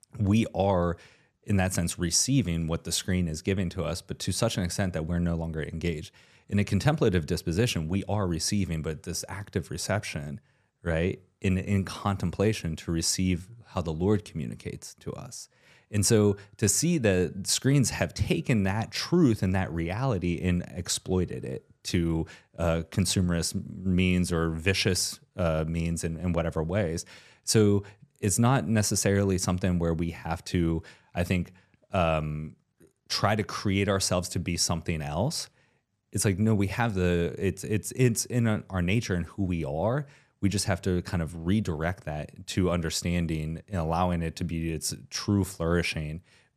we are, in that sense, receiving what the screen is giving to us, but to such an extent that we're no longer engaged. In a contemplative disposition, we are receiving, but this active reception, right, in, in contemplation to receive how the Lord communicates to us and so to see the screens have taken that truth and that reality and exploited it to uh, consumerist means or vicious uh, means in, in whatever ways so it's not necessarily something where we have to i think um, try to create ourselves to be something else it's like no we have the it's it's it's in our nature and who we are we just have to kind of redirect that to understanding and allowing it to be its true flourishing